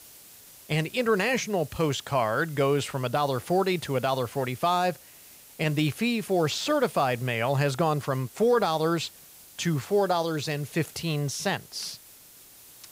An international postcard goes from $1.40 to $1.45, and the fee for certified mail has gone from $4 to